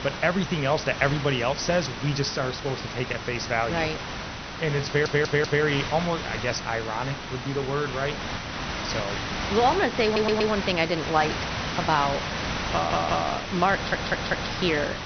but everything else that everybody else says, we just are supposed to take at face value, right And it's very almost, I guess ironic would be the word, right? So, yeah. well I'm going to say one thing I didn't like about uh Mark here.